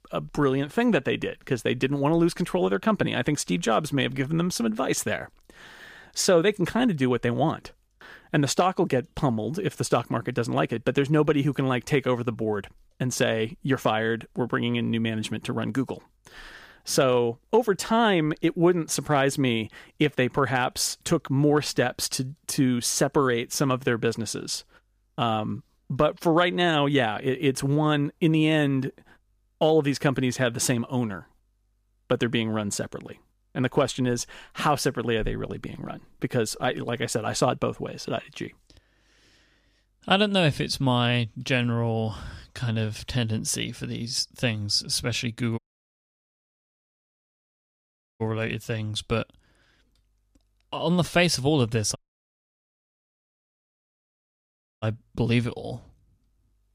a brilliant thing that they did because they didn't want to lose control of their company. I think Steve Jobs may have given them some advice there, so they can kind of do what they want. And the stock will get pummeled if the stock market doesn't like it. But there's nobody who can like take over the board and say you're fired. We're bringing in new management to run Google. So over time, it wouldn't surprise me if they perhaps took more steps to to separate some of their businesses. Um, but for right now, yeah, it, it's one. In the end, all of these companies have the same owner, but they're being run separately. And the question is, how separately are they really being run? Because, I, like I said, I saw it both ways at IDG. I don't know if it's my general kind of tendency for these things, especially Google related things, but on the face of all of this, I believe it all.